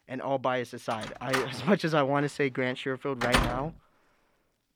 And all bias aside. i as much as I want to say Grant Sherfield right now,